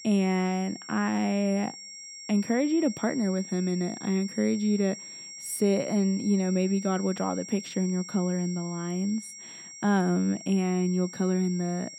and I encourage you to partner with Him in it. I encourage you to. Sit and, you know, maybe God will draw the picture and you'll color in the lines. Um and you'll color in the,